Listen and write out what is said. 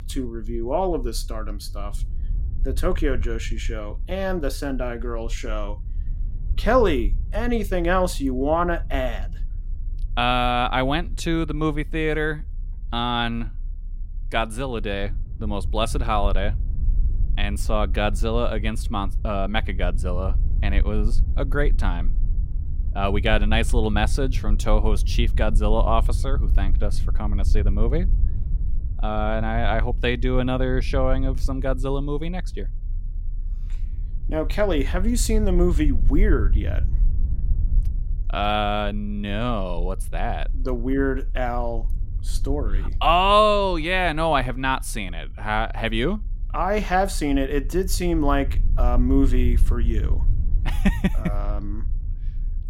to review all of this stardom stuff the tokyo joshi show and the sendai girls show kelly anything else you want to add uh, i went to the movie theater on godzilla day the most blessed holiday and saw godzilla against Mon- uh, mecca godzilla and it was a great time uh, we got a nice little message from toho's chief godzilla officer who thanked us for coming to see the movie uh, and I-, I hope they do another showing of some godzilla movie next year now, Kelly, have you seen the movie Weird yet? Uh No, what's that? The Weird Al story. Oh, yeah. No, I have not seen it. Ha- have you? I have seen it. It did seem like a movie for you. um,